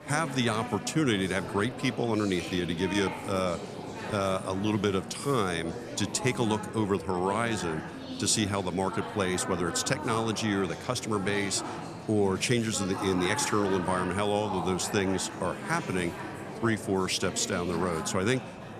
have the opportunity to have great people underneath you to give you uh, uh a little bit of time to take a look over the horizon to see how the marketplace whether it's technology or the customer base or changes in the in the external environment how all of those things are happening three four steps down the mm-hmm. road so i think